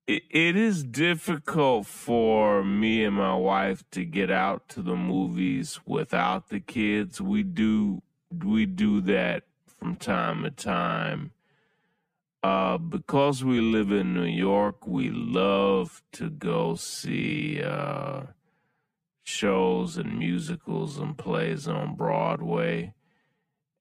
it, it is difficult for me and my wife to get out to the movies without the kids we do we do that from time to time uh because we live in new york we love to go see uh Shows and musicals and plays on Broadway,